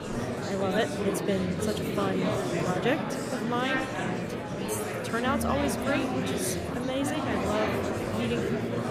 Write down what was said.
I love it. It's been such a fun project of mine. And it's the turnout's always great, which is amazing. I love meeting